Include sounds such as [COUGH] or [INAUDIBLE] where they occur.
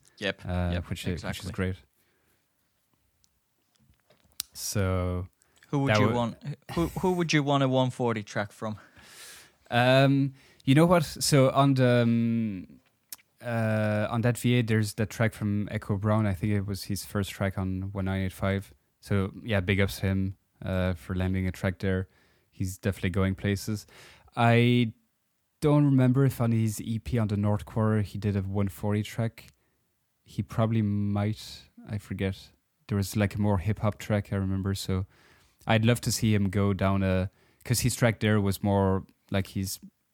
yep, uh, yep. Which, is, exactly. which is great so who would you w- want [LAUGHS] who who would you want a 140 track from? Um you know what? So on the um uh on that VA there's that track from Echo Brown, I think it was his first track on 1985. So yeah, big ups him uh for landing a track there. He's definitely going places. I don't remember if on his EP on the North Quarter he did a one forty track. He probably might, I forget. There was like a more hip-hop track, I remember. So I'd love to see him go down a because his track there was more like his